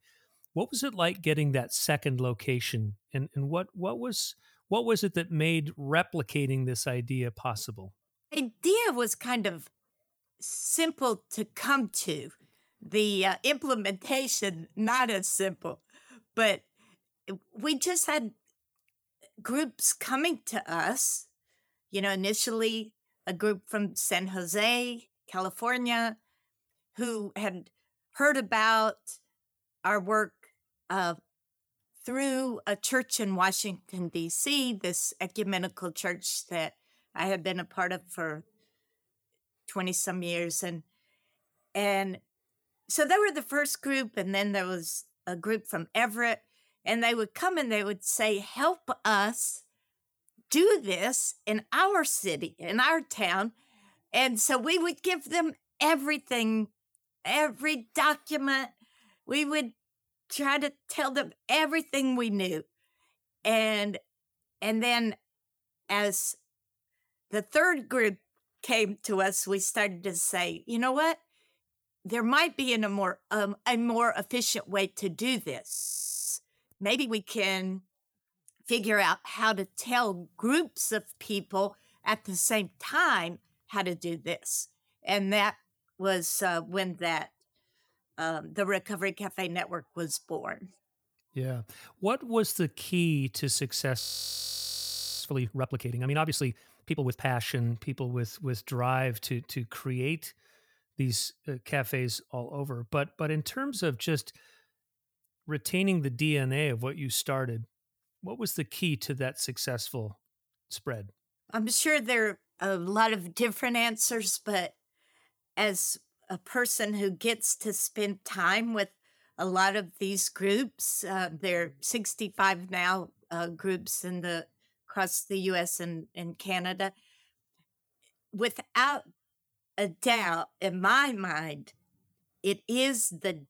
what was it like getting that second location and, and what, what was what was it that made replicating this idea possible the idea was kind of simple to come to the uh, implementation not as simple but we just had groups coming to us you know, initially a group from San Jose, California, who had heard about our work uh, through a church in Washington, D.C., this ecumenical church that I had been a part of for 20 some years. And, and so they were the first group. And then there was a group from Everett. And they would come and they would say, Help us do this in our city in our town and so we would give them everything every document we would try to tell them everything we knew and and then as the third group came to us we started to say you know what there might be in a more um, a more efficient way to do this maybe we can figure out how to tell groups of people at the same time how to do this and that was uh, when that um, the recovery cafe network was born yeah what was the key to successfully replicating i mean obviously people with passion people with with drive to to create these uh, cafes all over but but in terms of just retaining the dna of what you started what was the key to that successful spread? I'm sure there are a lot of different answers, but as a person who gets to spend time with a lot of these groups, uh, there are 65 now uh, groups in the, across the US and, and Canada. Without a doubt, in my mind, it is the